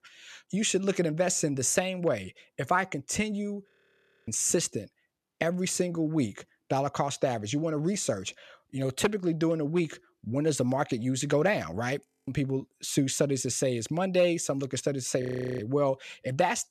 You should look at investing the same way. If I continue consistent every single week, dollar cost average, you want to research, you know, typically during the week, when does the market usually go down, right? Some people sue studies to say it's Monday, some look at studies to say Friday. Well, if that's